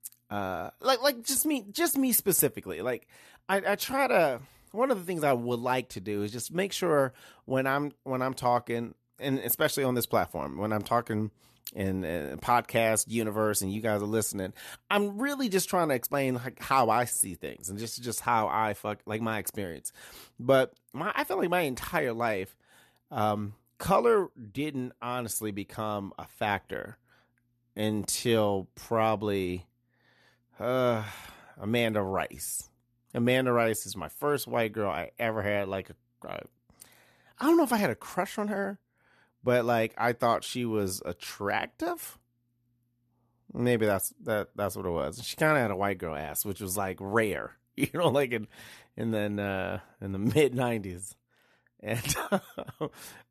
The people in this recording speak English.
like like just me just me specifically. Like I I try to one of the things i would like to do is just make sure when i'm when i'm talking and especially on this platform when i'm talking in, in, in podcast universe and you guys are listening i'm really just trying to explain like, how i see things and just just how i fuck like my experience but my, i feel like my entire life um, color didn't honestly become a factor until probably uh amanda rice Amanda Rice is my first white girl I ever had. Like, a, I don't know if I had a crush on her, but like I thought she was attractive. Maybe that's that—that's what it was. She kind of had a white girl ass, which was like rare, you know. Like, and then in, in the, uh, the mid nineties, and.